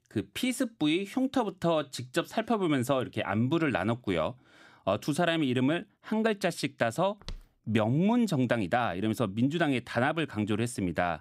그 피습부의 흉터부터 직접 살펴보면서 이렇게 안부를 나눴고요. 어, 두 사람의 이름을 한 글자씩 따서 명문 정당이다. 이러면서 민주당의 단합을 강조를 했습니다.